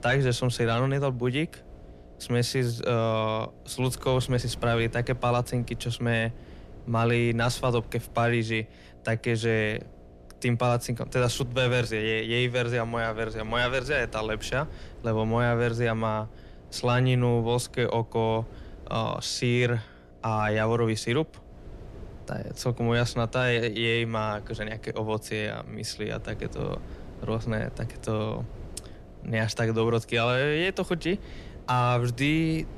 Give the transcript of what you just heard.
Takže som si ráno nedal budík. Sme si uh, s Ludskou sme si spravili také palacinky, čo sme mali na svadobke v Paríži. Také, že k tým palacinkom... Teda sú dve verzie. jej, jej verzia, moja verzia. Moja verzia je tá lepšia, lebo moja verzia má slaninu, voské oko, uh, sír a javorový sirup tá je celkom jasná, tá je, jej má akože nejaké ovocie a mysli a takéto rôzne, takéto ne až tak dobrodky, ale je to chutí. A vždy